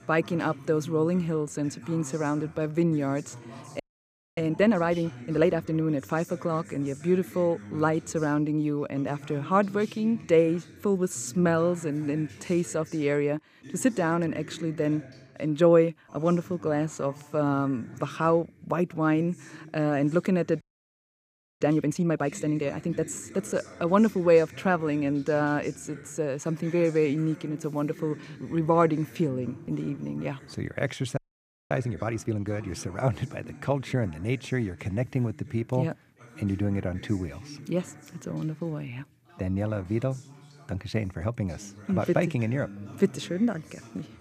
biking up those rolling hills and being surrounded by vineyards and then arriving in the late afternoon at five o'clock and you have beautiful light surrounding you and after a hard working day full with smells and, and tastes of the area to sit down and actually then enjoy a wonderful glass of Wachau um, white wine uh, and looking at the Danube and seeing my bike standing there, I think that's that's a, a wonderful way of traveling and uh, it's, it's uh, something very, very unique and it's a wonderful, rewarding feeling in the evening, yeah. So you're exercising, your body's feeling good, you're surrounded by the culture and the nature, you're connecting with the people yeah. and you're doing it on two wheels. Yes, that's a wonderful way, yeah. Daniela Wiedel, danke schön for helping us about bitte, biking in Europe. Bitte schön, danke.